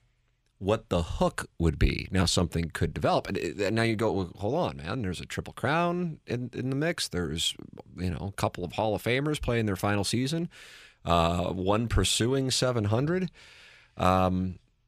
what the hook would be now something could develop and now you go well, hold on man there's a triple crown in, in the mix there's you know a couple of hall of famers playing their final season uh, one pursuing 700 um,